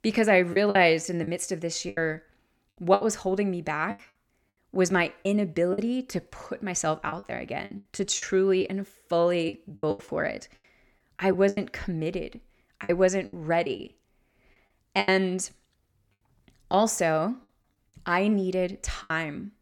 because I realized in the midst of this year what was holding me back was my inability to put myself out there again, to truly and fully go for it. I wasn't committed, I wasn't ready. And also, I needed time